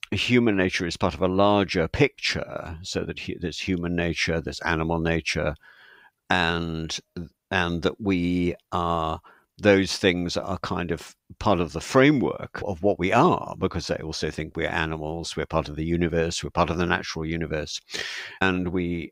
human nature is part of a larger picture so that there's human nature this animal nature and and that we are those things are kind of part of the framework of what we are because they also think we're animals, we're part of the universe, we're part of the natural universe. and we,